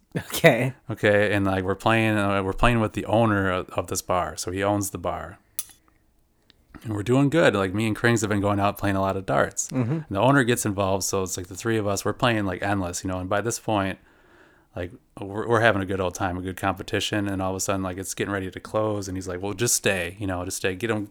Okay. Okay, and like we're playing, uh, we're playing with the owner of, of this bar. So he owns the bar, and we're doing good. Like me and Krings have been going out playing a lot of darts. Mm-hmm. And the owner gets involved, so it's like the three of us we're playing like endless, you know. And by this point, like we're, we're having a good old time, a good competition, and all of a sudden, like it's getting ready to close, and he's like, "Well, just stay, you know, just stay. Get him,